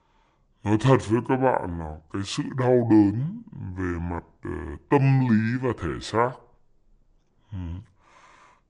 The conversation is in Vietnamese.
nói thật với các bạn là cái sự đau đớn về mặt tâm lý và thể xác